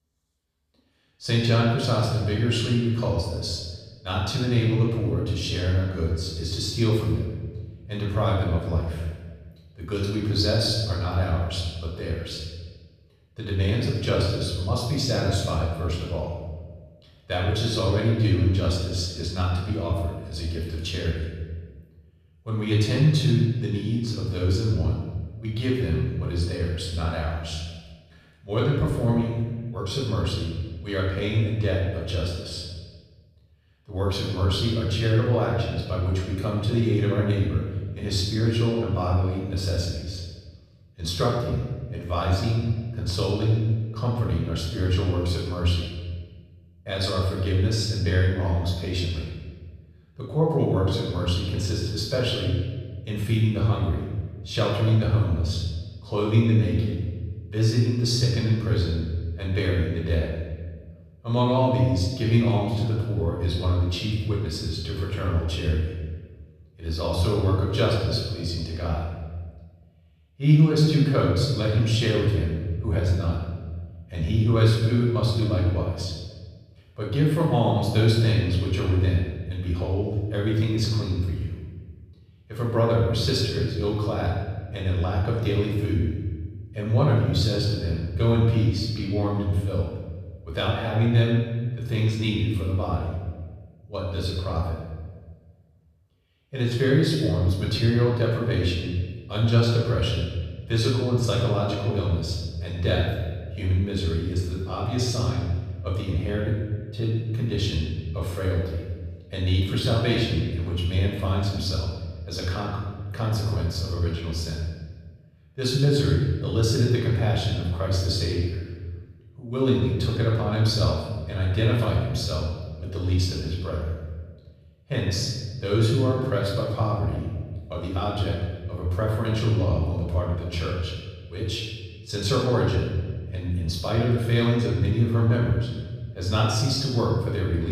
Saint John Chrysostom vigorously recalls this: Not to enable the poor to share in our goods is to steal from them and deprive them of life. The goods we possess are not ours, but theirs. The demands of justice must be satisfied first of all. That which is already due in justice is not to be offered as a gift of charity. When we attend to the needs of those in want, we give them what is theirs, not ours. More than performing works of mercy, we are paying a debt of justice. The works of mercy are charitable actions by which we come to the aid of our neighbor in his spiritual and bodily necessities, instructing, advising, consoling, comforting our spiritual works of mercy, as our forgiveness and bearing wrongs patiently. The corporal works of mercy consist especially in feeding the hungry, sheltering the homeless, clothing the naked, visiting the sick and imprisoned, and burying the dead. Among all these, giving alms to the poor is one of the chief witnesses to fraternal charity; it is also a work of justice pleasing to God. He who has two coats, let him share with him who has none; and he who has food must do likewise. But give for alms those things which are within, and behold, everything is clean for you. If a brother or sister is ill clad, and in lack of daily food, and one of you says to them, "Go in peace, be warmed and filled," Without having them the things needed for the body, what does it profit? In its various forms, material deprivation, unjust oppression, physical and psychological illness, and death, human misery, is the obvious sign of the inherited condition of frailty and need for salvation in which man finds himself as a con- consequence of original sin. This misery elicited the compassion of Christ the Savior. Willingly took it upon himself and identified himself with the least of his brethren. Hence, those who are oppressed by poverty are the object of a preferential love on the part of the Church, which, since her origin, and in spite of the failings of many of her members, has not ceased to work for their